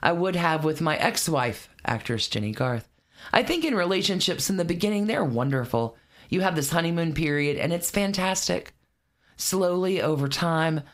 I would have with my ex wife, actress Jenny Garth. I think in relationships, in the beginning, they're wonderful. You have this honeymoon period and it's fantastic. Slowly over time,